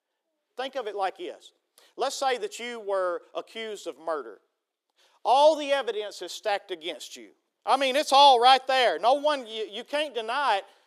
Think of it like this: Let's say that you were accused of murder. All the evidence is stacked against you. I mean, it's all right there. No one, you can't deny it.